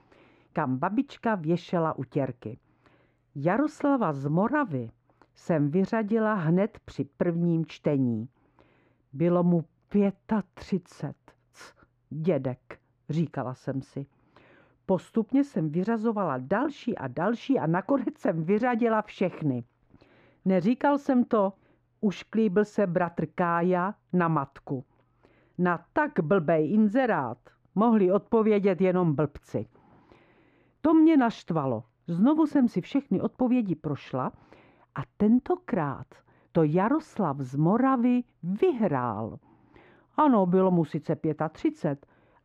kam babička věšela utěrky. Jaroslava z Moravy jsem vyřadila hned při prvním čtení. Bylo mu 35. C, dědek, říkala jsem si. Postupně jsem vyřazovala další a další a nakonec jsem vyřadila všechny. Neříkal jsem to, ušklíbil se bratr Kája na matku. Na tak blbej inzerát mohli odpovědět jenom blbci. To mě naštvalo. Znovu jsem si všechny odpovědi prošla a tentokrát to Jaroslav z Moravy vyhrál. Ano, bylo mu sice 35,